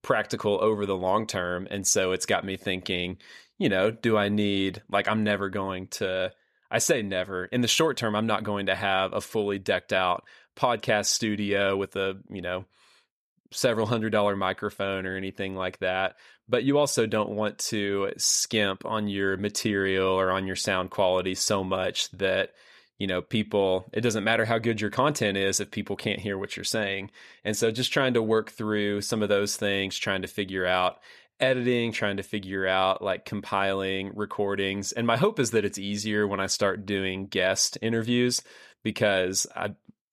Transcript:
practical over the long term. And so it's got me thinking, you know, do I need, like, I'm never going to, I say never, in the short term, I'm not going to have a fully decked out podcast studio with a, you know, several hundred dollar microphone or anything like that. But you also don't want to skimp on your material or on your sound quality so much that, you know, people it doesn't matter how good your content is if people can't hear what you're saying. And so just trying to work through some of those things, trying to figure out editing, trying to figure out like compiling recordings. And my hope is that it's easier when I start doing guest interviews because I